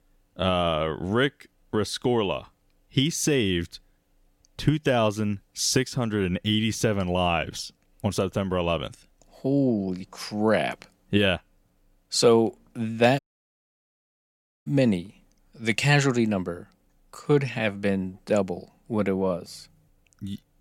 uh, Rick Rescorla. He saved 2,687 lives on September 11th. Holy crap. Yeah. So that many, the casualty number could have been double what it was. Y-